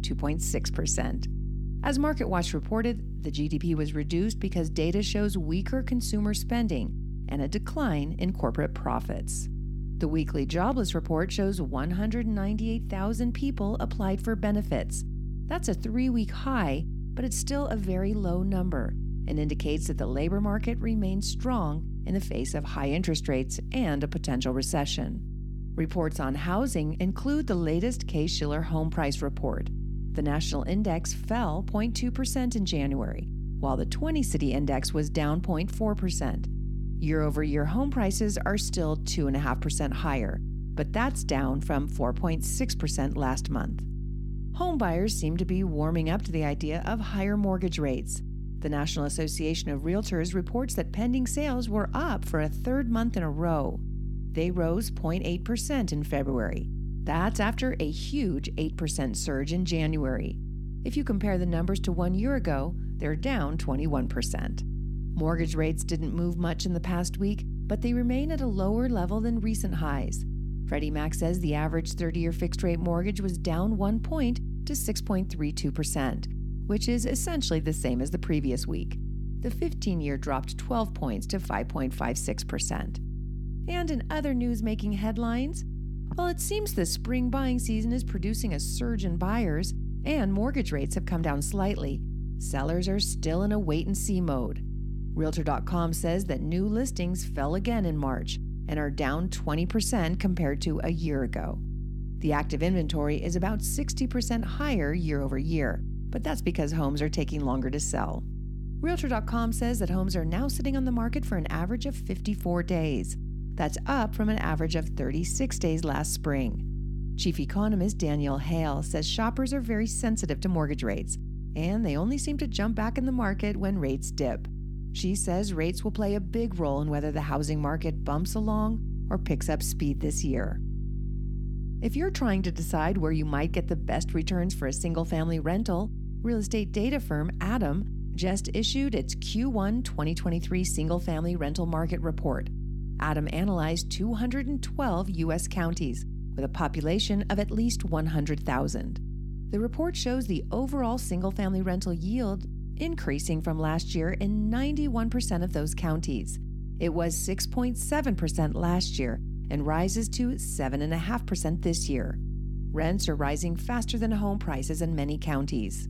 As MarketWatch reported, the GDP was reduced because data shows weaker consumer spending and a decline in corporate profits. The weekly jobless report shows 198,000 people applied for benefits. That's a three week high, but it's still a very low number and indicates that the labor market remains strong in the face of high interest rates and a potential recession. Reports on housing include the latest K. Schiller Home Price Report. The national index fell 0.2% in January, while the 20 city index was down 0.4%. Year-over-year home prices are still 2.5% higher, but that's down from 4.6% last month. Homebuyers seem to be warming up to the idea of higher mortgage rates. The National Association of Realtors reports that pending sales were up for a third month in a row. They rose 0.8% in February. That's after a huge 8% surge in January. If you compare the numbers to one year ago, they're down 21%. Mortgage rates didn't move much in the past week, but they remain at a lower level than recent highs. Freddie Mac says the average 30 year fixed rate mortgage was down one point to 6.32%, which is essentially the same as the previous week. The 15 year dropped 12 points to 5.56%. And in other news making headlines, well, it seems the spring buying season is producing a surge in buyers and mortgage rates have come down slightly. Sellers are still in a wait-and-see mode. Realtor.com says that new listings fell again in March and are down 20% compared to a year ago. The active inventory is about 60% higher year over year, but that's because homes are taking longer to sell. Realtor.com says that homes are now sitting on the market for an average of 54 days. That's up from an average of 36 days last spring. Chief economist Daniel Hale says shoppers are very sensitive to mortgage rates and they only seem to jump back in the market when rates dip. She says rates will play a big role in whether the housing market bumps along or picks up speed this year. If you're trying to decide where you might get the best returns for a single-family rental, real estate data firm Adam just issued its Q1 2023 single-family rental market report. Adam analyzed 212 U.S. counties with a population of at least 100,000. The report shows the overall single family rental yield increasing from last year in 91% of those counties. It was 6.7% last year and rises to 7.5% this year. Rents are rising faster than home prices in many counties.